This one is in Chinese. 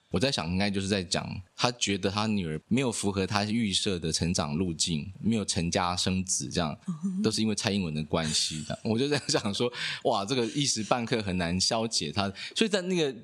。我在想，应该就是在讲。他觉得他女儿没有符合他预设的成长路径，没有成家生子，这样都是因为蔡英文的关系这样。我就在想说，哇，这个一时半刻很难消解他。所以在那个